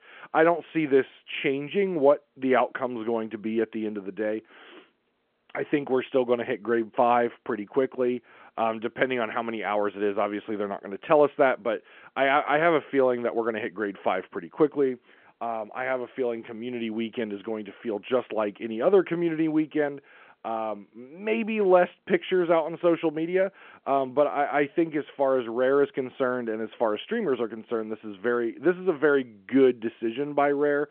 I don't see this changing what the outcome is going to be at the end of the day. I think we're still going to hit grade five pretty quickly, um, depending on how many hours it is. Obviously, they're not going to tell us that, but I, I have a feeling that we're going to hit grade five pretty quickly. Um, I have a feeling community weekend is going to feel just like any other community weekend um maybe less pictures out on social media um but I, I think as far as rare is concerned and as far as streamers are concerned this is very this is a very good decision by rare